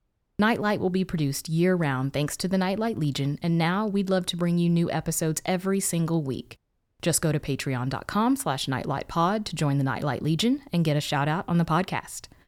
Nightlight will be produced year-round thanks to the Nightlight Legion, and now we'd love to bring you new episodes every single week. Just go to patreon.com slash nightlightpod to join the nightlight legion and get a shout out on the podcast.